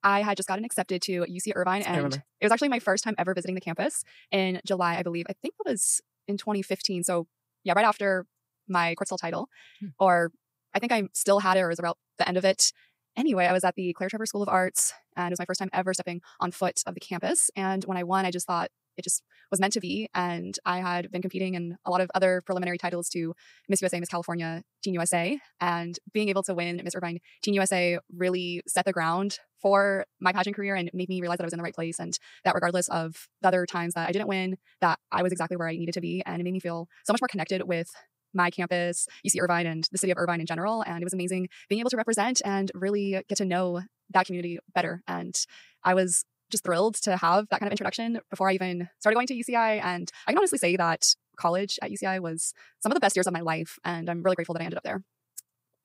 I had just gotten accepted to UC Irvine and it was actually my first time ever visiting the campus in July, I believe. I think that was in 2015, so yeah, right after my Cortisol title hmm. or I think I still had it or is about the end of it. Anyway, I was at the Claire Trevor School of Arts. And it was my first time ever stepping on foot of the campus. And when I won, I just thought it just was meant to be. And I had been competing in a lot of other preliminary titles to Miss USA, Miss California, Teen USA. And being able to win Miss Irvine, Teen USA really set the ground for my pageant career and made me realize that I was in the right place and that regardless of the other times that I didn't win that I was exactly where I needed to be and it made me feel so much more connected with my campus UC Irvine and the city of Irvine in general and it was amazing being able to represent and really get to know that community better and I was just thrilled to have that kind of introduction before I even started going to UCI. And I can honestly say that college at UCI was some of the best years of my life. And I'm really grateful that I ended up there.